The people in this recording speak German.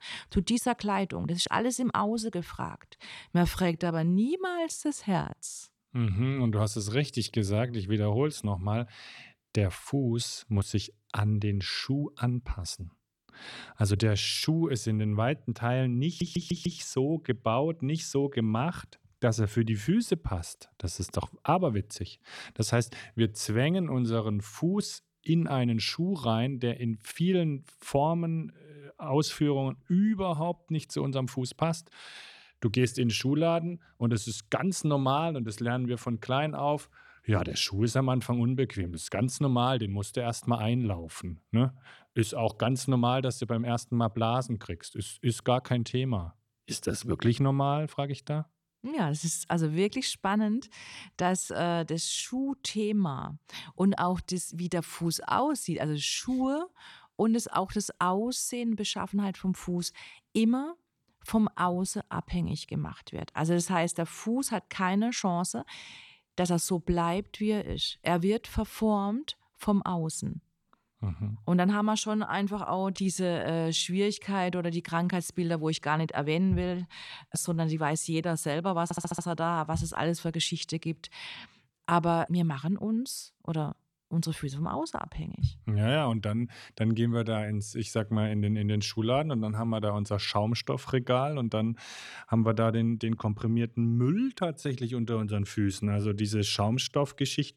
zu dieser Kleidung. Das ist alles im Ause gefragt. Mir fragt aber niemals das Herz. Mhm, und du hast es richtig gesagt. Ich wiederhole es nochmal. Der Fuß muss sich an den Schuh anpassen. Also der Schuh ist in den weiten Teilen nicht so gebaut, nicht so gemacht dass er für die Füße passt. Das ist doch aberwitzig. Das heißt, wir zwängen unseren Fuß in einen Schuh rein, der in vielen Formen, Ausführungen überhaupt nicht zu unserem Fuß passt. Du gehst in den Schuhladen und es ist ganz normal und das lernen wir von klein auf. Ja, der Schuh ist am Anfang unbequem. Das ist ganz normal, den musst du erst mal einlaufen. Ne? Ist auch ganz normal, dass du beim ersten Mal Blasen kriegst. Das ist, ist gar kein Thema. Ist das wirklich normal, frage ich da? Ja, es ist also wirklich spannend, dass äh, das Schuhthema und auch das, wie der Fuß aussieht, also Schuhe und es auch das Aussehen, Beschaffenheit vom Fuß immer vom Außen abhängig gemacht wird. Also, das heißt, der Fuß hat keine Chance, dass er so bleibt, wie er ist. Er wird verformt vom Außen. Und dann haben wir schon einfach auch diese äh, Schwierigkeit oder die Krankheitsbilder, wo ich gar nicht erwähnen will, sondern die weiß jeder selber, was er da, was es alles für Geschichte gibt. Aber wir machen uns, oder? Unsere Füße vom Außen abhängig. Ja, ja, und dann, dann gehen wir da ins, ich sag mal, in den, in den Schulladen und dann haben wir da unser Schaumstoffregal und dann haben wir da den, den komprimierten Müll tatsächlich unter unseren Füßen. Also diese